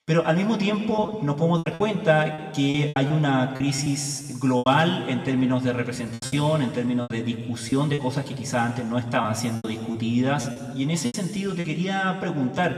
Pero al mismo tiempo nos podemos dar cuenta que hay una crisis global en términos de representación, en términos de discusión de cosas que quizá antes no estaban siendo discutidas. Y en ese sentido te quería preguntar,